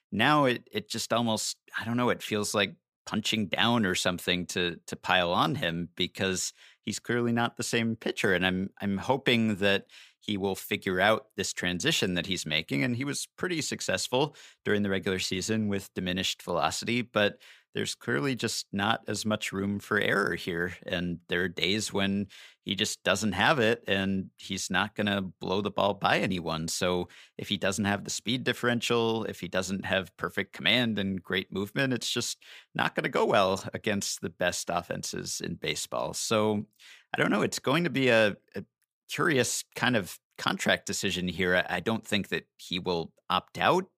Now it it just almost I don't know. It feels like punching down or something to to pile on him because he's clearly not the same pitcher, and I'm I'm hoping that. He will figure out this transition that he's making. And he was pretty successful during the regular season with diminished velocity, but there's clearly just not as much room for error here. And there are days when he just doesn't have it and he's not going to blow the ball by anyone. So if he doesn't have the speed differential, if he doesn't have perfect command and great movement, it's just not going to go well against the best offenses in baseball. So I don't know. It's going to be a, a Curious kind of contract decision here. I don't think that he will opt out,